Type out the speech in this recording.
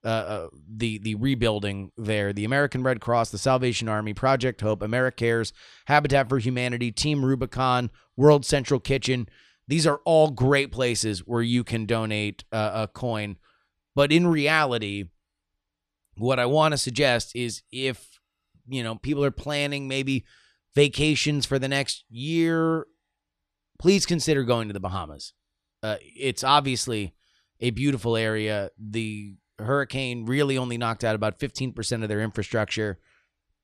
Uh, the the rebuilding there the American Red Cross the Salvation Army Project Hope America's Habitat for Humanity Team Rubicon World Central Kitchen these are all great places where you can donate uh, a coin but in reality what I want to suggest is if you know people are planning maybe vacations for the next year please consider going to the Bahamas uh, it's obviously a beautiful area the hurricane really only knocked out about fifteen percent of their infrastructure.